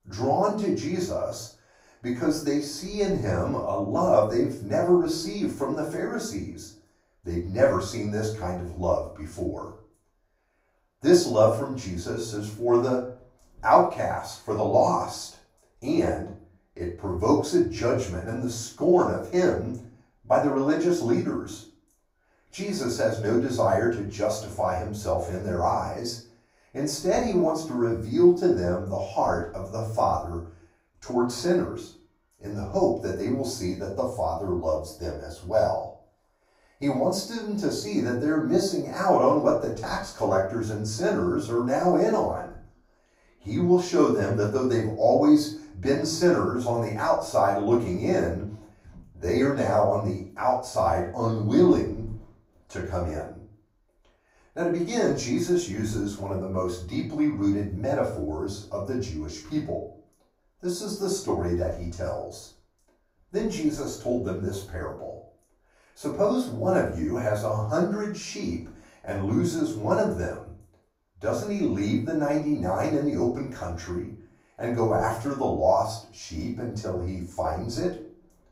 drawn to Jesus. Because they see in him a love they've never received from the Pharisees. They've never seen this kind of love before. This love from Jesus is for the outcast, for the lost, and it provokes a judgment and the scorn of him by the religious leaders. Jesus has no desire to justify himself in their eyes. Instead, he wants to reveal to them the heart of the Father. Toward sinners, in the hope that they will see that the Father loves them as well. He wants them to see that they're missing out on what the tax collectors and sinners are now in on. He will show them that though they've always been sinners on the outside looking in, they are now on the outside unwilling to come in. Now, to begin, Jesus uses one of the most deeply rooted metaphors of the Jewish people. This is the story that he tells. Then Jesus told them this parable Suppose one of you has a hundred sheep and loses one of them. Doesn't he leave the 99 in the open country and go after the lost sheep until he finds it?